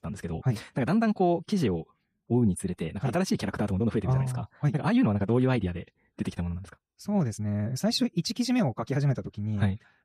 たんですけど、はい、なんかだんだんこう記事を追うにつれてなんか新しいキャラクターともどんどん増えていくじゃないですか,、はいあ,はい、なんかああいうのはなんかどういうアイディアで出てきたものなんですかそうですね。最初、1記事目を書き始めた時に